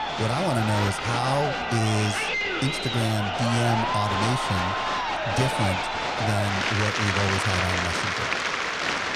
what I want to know is how is Instagram DM automation different than what we've always had on Messenger?